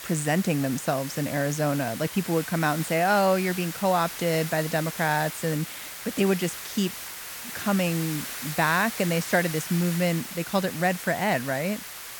presenting themselves in Arizona. Like people would come out and say, Oh, you're being co opted by the Democrats. And but they would just keep coming back and they started this movement. They called it Red for Ed, right?